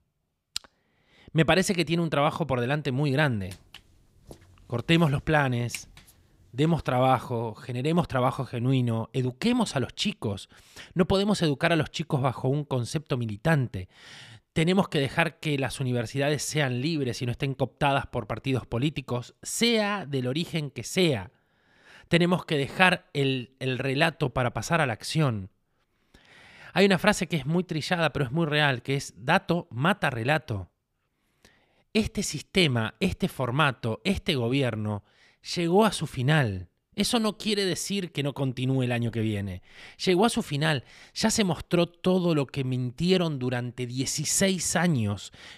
me parece que tiene un trabajo por delante muy grande. Cortemos los planes. Demos trabajo, generemos trabajo genuino, eduquemos a los chicos. No podemos educar a los chicos bajo un concepto militante. Tenemos que dejar que las universidades sean libres y no estén cooptadas por partidos políticos, sea del origen que sea. Tenemos que dejar el, el relato para pasar a la acción. Hay una frase que es muy trillada, pero es muy real, que es, dato mata relato. Este sistema, este formato, este gobierno, Llegó a su final. Eso no quiere decir que no continúe el año que viene. Llegó a su final. Ya se mostró todo lo que mintieron durante 16 años.